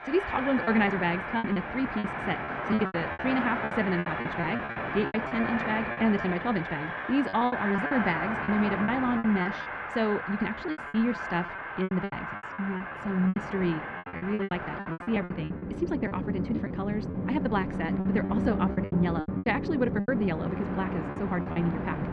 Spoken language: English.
So these Coglins organizer bags come in a three-piece set. So you get the three and a half by seven and a half inch bag, the eight by ten inch bag, and the ten by twelve inch bag. These all are zippered bags and they're made of nylon and mesh. So you can actually see your stuff in the bag. So it's not some mystery, which I really like that. You can see everything. It seems like they're offered in two different colors. I have the black set, but they're also offered in yellow, which I actually would have preferred the yellow because black is so hard to find in your pack.